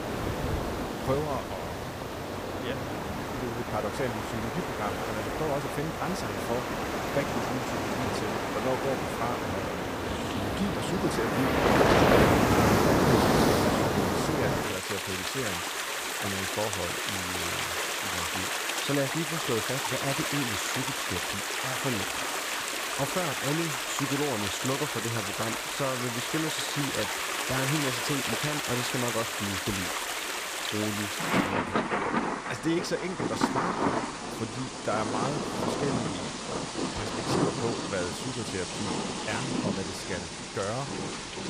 prøver at. Ja, det er jo lidt paradoxalt i et psykologiprogram, men altså prøver også at finde grænserne for, hvad kan vi bruge psykologi til? Hvornår går vi fra at have øh, psykologi og psykoterapi til, at vi har en uhensigtsmæssig psykologisering eller terapeutisering? af nogle forhold i, øh, i vores liv. Så lad os lige få slået fast, hvad er det egentlig psykoterapi er for noget? Og før alle psykologerne slukker for det her program, så vil vi skynde os at sige, at der er en hel masse ting, I kan, og det skal nok også blive belyst. Rolig, rolig. Altså det er ikke så enkelt at svare på, fordi der er meget forskellige perspektiver på, hvad psykoterapi er og hvad det skal gøre.